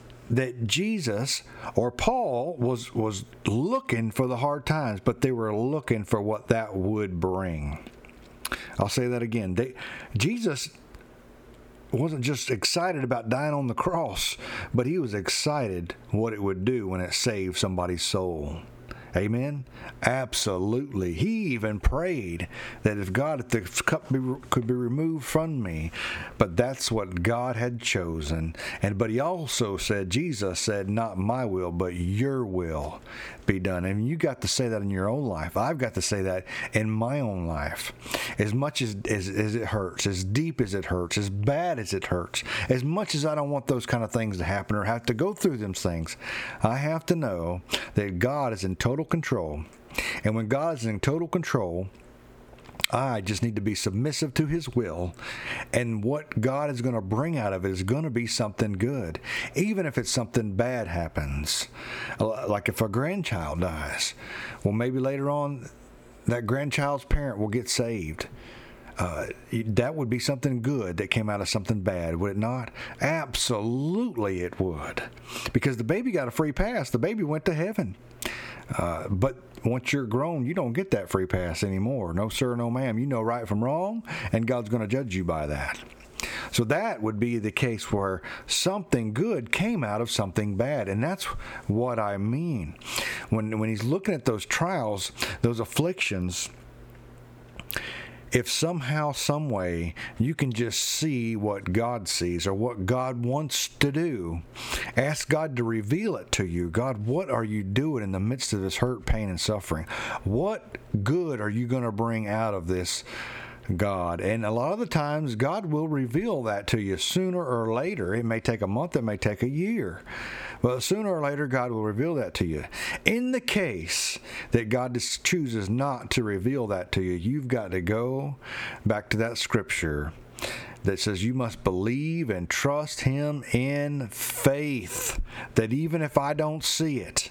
that Jesus or Paul was was looking for the hard times, but they were looking for what that would bring. I'll say that again. They, Jesus wasn't just excited about dying on the cross, but he was excited what it would do when it saved somebody's soul. Amen. Absolutely. He even prayed that if God if the cup be, could be removed from me, but that's what God had chosen. And but he also said, Jesus said, "Not my will, but your will, be done." And you got to say that in your own life. I've got to say that in my own life. As much as, as, as it hurts, as deep as it hurts, as bad as it hurts, as much as I don't want those kind of things to happen or have to go through those things, I have to know that God is in total control. And when God is in total control, I just need to be submissive to his will. And what God is going to bring out of it is going to be something good, even if it's something bad happens, like if a grandchild dies. Well, maybe later on. That grandchild's parent will get saved. Uh, that would be something good that came out of something bad, would it not? Absolutely, it would. Because the baby got a free pass, the baby went to heaven. Uh, but once you're grown, you don't get that free pass anymore. No, sir, no, ma'am. You know right from wrong, and God's going to judge you by that. So, that would be the case where something good came out of something bad. And that's what I mean. When, when he's looking at those trials, those afflictions, if somehow some way you can just see what God sees or what God wants to do, ask God to reveal it to you. God, what are you doing in the midst of this hurt, pain and suffering? What good are you going to bring out of this God? And a lot of the times God will reveal that to you sooner or later. It may take a month, it may take a year. Well, sooner or later, God will reveal that to you. In the case that God chooses not to reveal that to you, you've got to go back to that scripture that says you must believe and trust Him in faith that even if I don't see it,